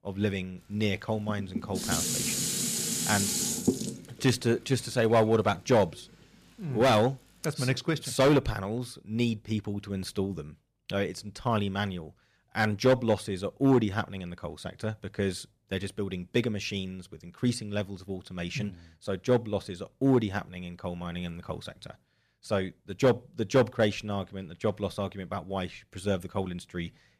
of living near coal mines and coal power stations. And just to, just to say, well, what about jobs? Mm. Well, that's my next question. Solar panels need people to install them, uh, it's entirely manual. And job losses are already happening in the coal sector because they're just building bigger machines with increasing levels of automation. Mm. So job losses are already happening in coal mining and the coal sector. So the job, the job creation argument, the job loss argument about why you should preserve the coal industry,